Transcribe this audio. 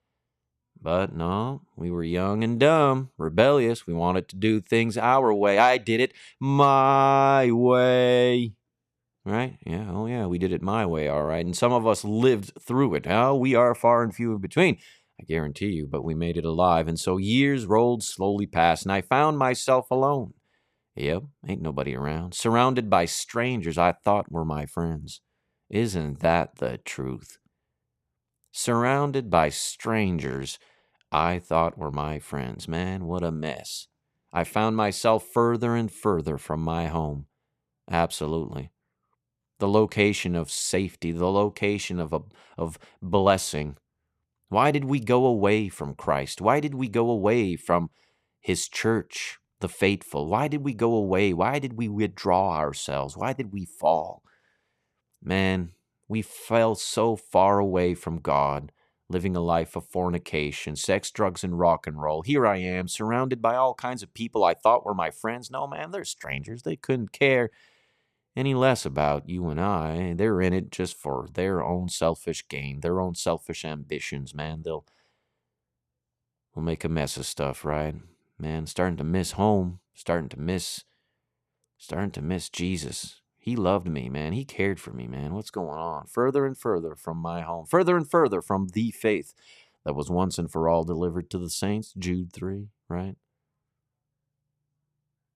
but no we were young and dumb rebellious we wanted to do things our way i did it my way right yeah oh yeah we did it my way all right and some of us lived through it now we are far and few in between i guarantee you but we made it alive and so years rolled slowly past and i found myself alone yep ain't nobody around surrounded by strangers i thought were my friends isn't that the truth surrounded by strangers i thought were my friends man what a mess. i found myself further and further from my home absolutely the location of safety the location of a of blessing. Why did we go away from Christ? Why did we go away from His church, the faithful? Why did we go away? Why did we withdraw ourselves? Why did we fall? Man, we fell so far away from God, living a life of fornication, sex, drugs, and rock and roll. Here I am, surrounded by all kinds of people I thought were my friends. No, man, they're strangers. They couldn't care any less about you and i they're in it just for their own selfish gain their own selfish ambitions man they'll will make a mess of stuff right man starting to miss home starting to miss starting to miss jesus he loved me man he cared for me man what's going on further and further from my home further and further from the faith that was once and for all delivered to the saints jude 3 right